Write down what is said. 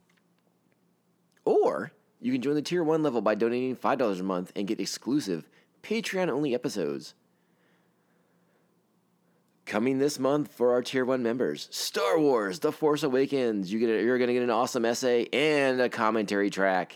or you can join the tier one level by donating $5 a month and get exclusive patreon-only episodes. coming this month for our tier one members, star wars: the force awakens, you get a, you're going to get an awesome essay and a commentary track.